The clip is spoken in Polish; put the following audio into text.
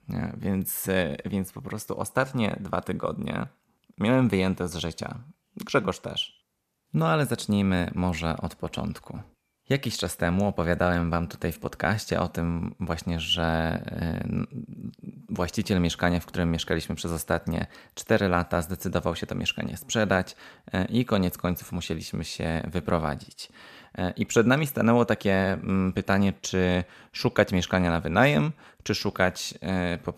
więc, więc po prostu ostatnie dwa tygodnie miałem wyjęte z życia. Grzegorz też. No ale zacznijmy może od początku. Jakiś czas temu opowiadałem wam tutaj w podcaście o tym właśnie, że właściciel mieszkania, w którym mieszkaliśmy przez ostatnie 4 lata, zdecydował się to mieszkanie sprzedać i koniec końców musieliśmy się wyprowadzić. I przed nami stanęło takie pytanie, czy szukać mieszkania na wynajem, czy szukać po